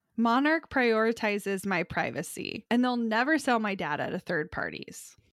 Monarch. Prioritizes my privacy, and they'll never sell my data to third parties.